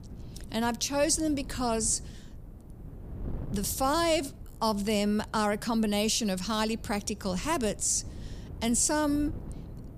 And I've chosen them because the five of them are a combination of highly practical habits, and some